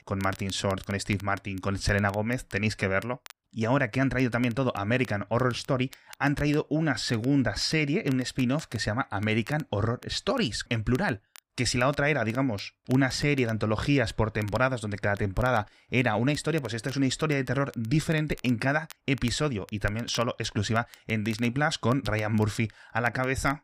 con Martin Short, con Steve Martin, con Selena Gómez, tenéis que verlo y ahora que han traído también todo american horror story han traído una segunda serie en un spin-off que se llama american horror stories en plural que si la otra era digamos una serie de antologías por temporadas donde cada temporada era una historia pues esta es una historia de terror diferente en cada episodio y también solo exclusiva en disney plus con ryan murphy a la cabeza